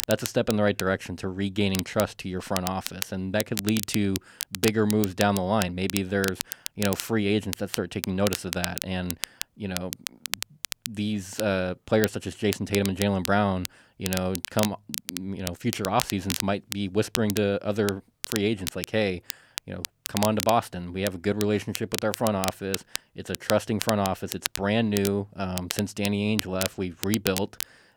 that's a step in the right direction to regaining trust to your front office, and that could lead to bigger moves down the line. Maybe there's, you know, free agents that start taking notice of that, and you know, these uh, players such as Jason Tatum and Jalen Brown, you know, come, you know, future off seasons might be whispering to other free agents like, hey, you know. Come on to Boston. We have a good relationship with our front office. It's a trusting front office. It's brand new Um, since Danny Ainge left. We've rebuilt,